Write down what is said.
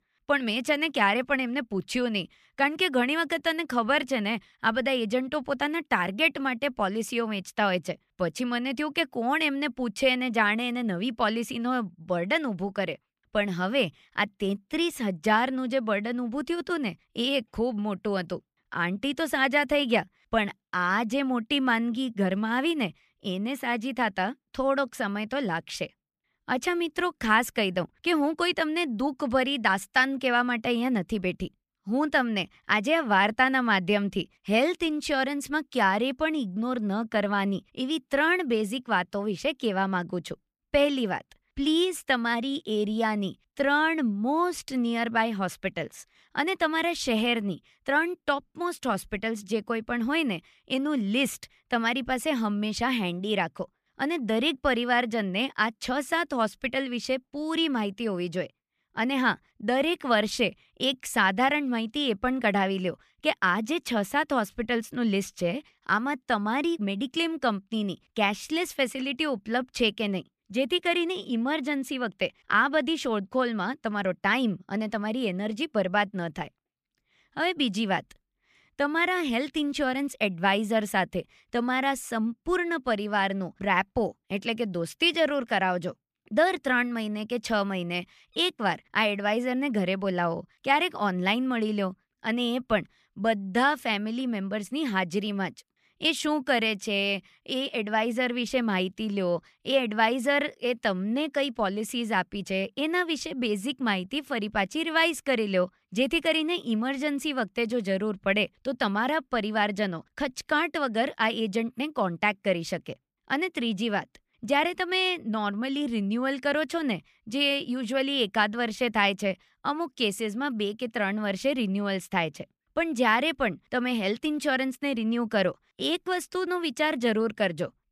પણ મેં છે ને ક્યારે પણ એમને પૂછ્યું નહીં કારણ કે ઘણી વખત તને ખબર છે ને આ બધા એજન્ટો પોતાના ટાર્ગેટ માટે પોલિસીઓ વેચતા હોય છે પછી મને થયું કે કોણ એમને પૂછે ને જાણે એને નવી પોલિસીનો બર્ડન ઊભું કરે પણ હવે આ તેત્રીસ હજારનું જે બર્ડન ઊભું થયું હતું ને એ ખૂબ મોટું હતું આંટી તો સાજા થઈ ગયા પણ આ જે મોટી માંદગી ઘરમાં આવીને એને સાજી થાતા થોડોક સમય તો લાગશે અચ્છા મિત્રો ખાસ કહી દઉં કે હું કોઈ તમને દુઃખ ભરી દાસ્તાન કહેવા માટે અહીંયા નથી બેઠી હું તમને આજે આ વાર્તાના માધ્યમથી હેલ્થ ઇન્સ્યોરન્સમાં ક્યારેય પણ ઇગ્નોર ન કરવાની એવી ત્રણ બેઝિક વાતો વિશે કહેવા માંગુ છું પહેલી વાત પ્લીઝ તમારી એરિયાની ત્રણ મોસ્ટ નિયર બાય હોસ્પિટલ્સ અને તમારા શહેરની ત્રણ ટોપમોસ્ટ હોસ્પિટલ્સ જે કોઈ પણ હોય ને એનું લિસ્ટ તમારી પાસે હંમેશા હેન્ડી રાખો અને દરેક પરિવારજનને આ છ સાત હોસ્પિટલ વિશે પૂરી માહિતી હોવી જોઈએ અને હા દરેક વર્ષે એક સાધારણ માહિતી એ પણ કઢાવી લો કે આ જે છ સાત હોસ્પિટલ્સનું લિસ્ટ છે આમાં તમારી મેડિક્લેમ કંપનીની કેશલેસ ફેસિલિટી ઉપલબ્ધ છે કે નહીં જેથી કરીને ઇમરજન્સી વખતે આ બધી શોધખોળમાં તમારો ટાઈમ અને તમારી એનર્જી બરબાદ ન થાય હવે બીજી વાત તમારા હેલ્થ ઇન્સ્યોરન્સ એડવાઇઝર સાથે તમારા સંપૂર્ણ પરિવારનો રેપો એટલે કે દોસ્તી જરૂર કરાવજો દર ત્રણ મહિને કે છ મહિને એકવાર આ એડવાઇઝરને ઘરે બોલાવો ક્યારેક ઓનલાઈન મળી લો અને એ પણ બધા ફેમિલી મેમ્બર્સની હાજરીમાં જ એ શું કરે છે એ એડવાઇઝર વિશે માહિતી લો એ એડવાઇઝર એ તમને કઈ પોલિસીઝ આપી છે એના વિશે બેઝિક માહિતી ફરી પાછી રિવાઇઝ કરી લો જેથી કરીને ઇમરજન્સી વખતે જો જરૂર પડે તો તમારા પરિવારજનો ખચકાટ વગર આ એજન્ટને કોન્ટેક કરી શકે અને ત્રીજી વાત જ્યારે તમે નોર્મલી રિન્યુઅલ કરો છો ને જે યુઝઅલી એકાદ વર્ષે થાય છે અમુક કેસીસમાં બે કે ત્રણ વર્ષે રિન્યુઅલ્સ થાય છે પણ જ્યારે પણ તમે હેલ્થ ને રિન્યુ કરો એક વસ્તુનો વિચાર જરૂર કરજો